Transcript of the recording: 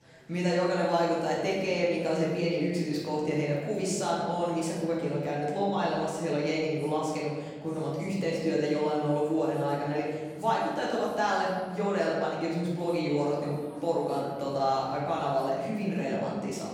mitä jokainen vaikuttaja tekee, minkälaisia pieniä yksityiskohtia heidän kuvissaan on, missä kukakin on käynyt lomailemassa, siellä on jengi niin laskenut, kuinka monta yhteistyötä jollain on ollut vuoden aikana. Eli vaikuttajat ovat tälle Jodel, ainakin esimerkiksi blogijuorot niin porukan tota, kanavalle, hyvin relevantti